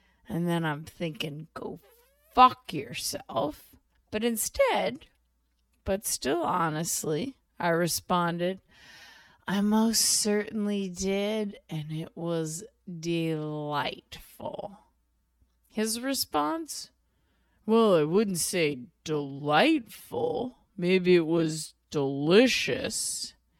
And then I'm thinking, Go fuck yourself. But instead, but still honestly, I responded, I most certainly did, and it was delightful. His response, well, I wouldn't say delightful. Maybe it was delicious.